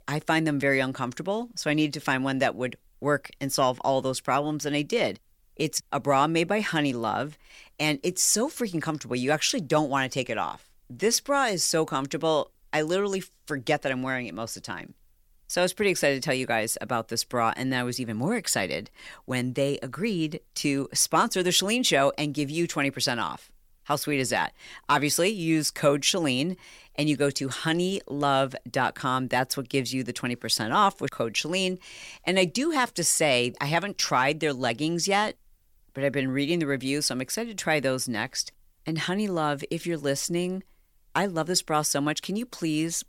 I find them very uncomfortable. So I needed to find one that would. Work and solve all those problems, and I did. It's a bra made by Honey Love, and it's so freaking comfortable. You actually don't want to take it off. This bra is so comfortable; I literally forget that I'm wearing it most of the time. So I was pretty excited to tell you guys about this bra, and I was even more excited when they agreed to sponsor the Chalene Show and give you 20% off. How sweet is that? Obviously, use code Shalene and you go to HoneyLove.com. That's what gives you the twenty percent off with code Shalene. And I do have to say, I haven't tried their leggings yet, but I've been reading the reviews, so I'm excited to try those next. And Honey Love, if you're listening, I love this bra so much. Can you please,